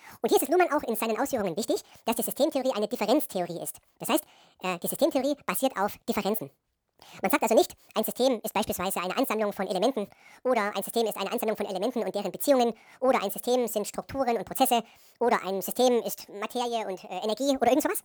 Und hier ist es Luhmann auch in seinen Ausführungen wichtig, dass die Systemtheorie eine Differenztheorie ist. Das heißt, die Systemtheorie basiert auf Differenzen. Man sagt also nicht, ein System ist beispielsweise eine Ansammlung von Elementen oder ein System ist eine Ansammlung von Elementen und deren Beziehungen oder ein System sind Strukturen und Prozesse oder ein System ist Materie und äh, Energie oder irgend sowas,